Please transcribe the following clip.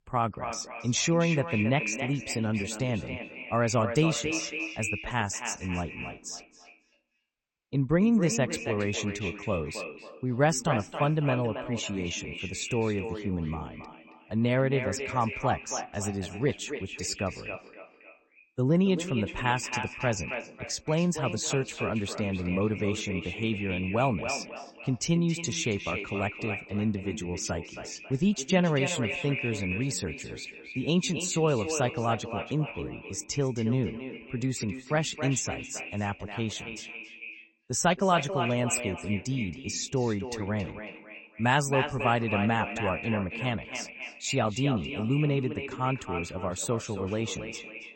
progress, ensuring that the next leaps in understanding are as audacious. As the past's enlightenments. In bringing this exploration to a close, we rest on a fundamental appreciation for the story of the human mind, a narrative as complex as it is rich with discovery. The lineage from the past to the present explains how the search for understanding motivation, behavior, and wellness continues to shape our collective and individual psyches. With each generation of thinkers and researchers, the ancient soil of psychological inquiry is tilled anew. Producing fresh insights and applications. The psychological landscape indeed is storied terrain. Maslow provided a map to our inner mechanics, Schialdini illuminated the contours of our social relations,